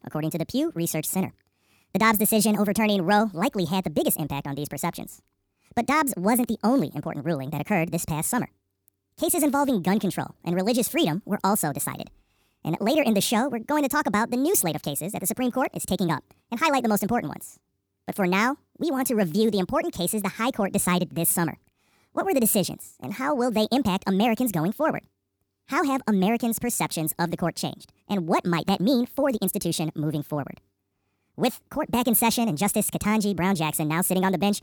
according to the Pew Research Center. The Dobbs decision overturning Roe likely had the biggest impact on these perceptions. But Dobbs wasn't the only important ruling that occurred this past summer. Cases involving gun control and religious freedom were also decided. And later in the show, we're going to talk about the new slate of cases that the Supreme Court is taking up and highlight the most important ones. But for now, we want to review the important cases the High Court decided this summer. What were the decisions, and how will they impact Americans going forward? How have Americans' perceptions of the court changed? And what might that mean for the institution moving forward? With court back in session and Justice Katanji Brown Jackson now sitting on the bench,